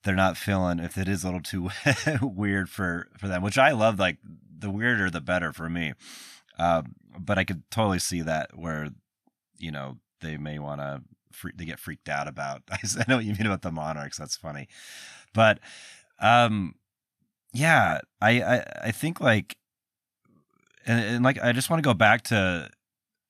they're not feeling if it is a little too weird for for them which i love like the weirder the better for me uh, but i could totally see that where you know they may want to they get freaked out about i know what you mean about the monarchs that's funny but um yeah i i, I think like and, and like i just want to go back to